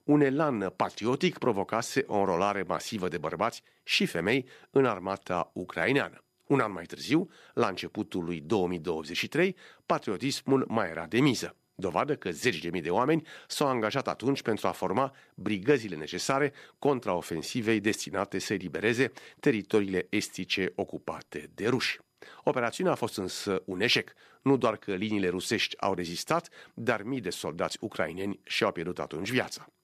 un elan patriotic provocase o înrolare masivă de bărbați și femei în armata ucraineană. Un an mai târziu, la începutul lui 2023, patriotismul mai era de miză. Dovadă că zeci de mii de oameni s-au angajat atunci pentru a forma brigăzile necesare contra ofensivei destinate să libereze teritoriile estice ocupate de ruși. Operațiunea a fost însă un eșec. Nu doar că liniile rusești au rezistat, dar mii de soldați ucraineni și-au pierdut atunci viața.